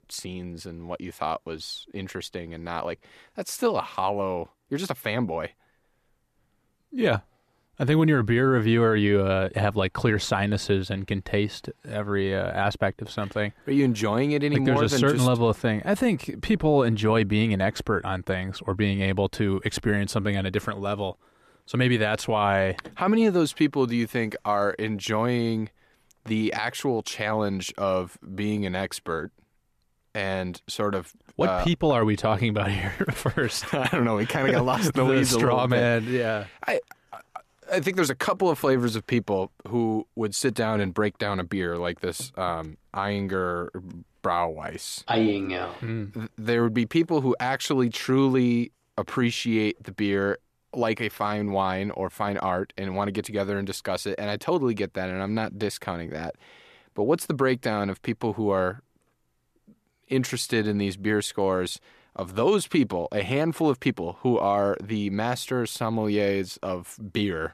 scenes and what you thought was interesting and not like that's still a hollow, you're just a fanboy. Yeah. I think when you're a beer reviewer, you uh, have like clear sinuses and can taste every uh, aspect of something. Are you enjoying it anymore? Like there's more a than certain just... level of thing. I think people enjoy being an expert on things or being able to experience something on a different level. So maybe that's why. How many of those people do you think are enjoying the actual challenge of being an expert and sort of what uh, people are we talking about here first? I don't know. We kind of got lost in the, the weeds straw a man. Bit. Yeah. I— i think there's a couple of flavors of people who would sit down and break down a beer like this ainger um, brauweiss ainger mm. there would be people who actually truly appreciate the beer like a fine wine or fine art and want to get together and discuss it and i totally get that and i'm not discounting that but what's the breakdown of people who are interested in these beer scores of those people, a handful of people who are the master sommeliers of beer,